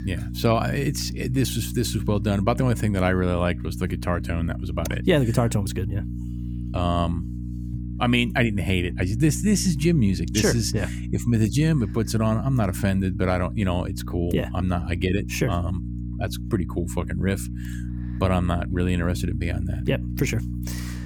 yeah, so it's it, this was this was well done. About the only thing that I really liked was the guitar tone. That was about it. Yeah, the guitar tone was good. Yeah, Um I mean, I didn't hate it. I just this this is gym music. This sure, is yeah. if I'm at the gym, it puts it on. I'm not offended, but I don't. You know, it's cool. Yeah, I'm not. I get it. Sure, um, that's pretty cool. Fucking riff. But I'm not really interested in beyond that. Yep, for